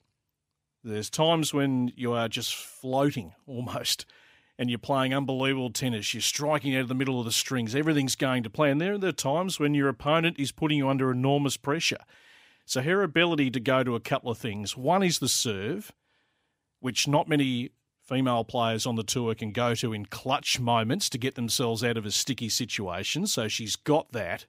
there's times when you are just floating almost and you're playing unbelievable tennis, you're striking out of the middle of the strings, everything's going to plan and there are the times when your opponent is putting you under enormous pressure. so her ability to go to a couple of things. one is the serve, which not many female players on the tour can go to in clutch moments to get themselves out of a sticky situation. so she's got that.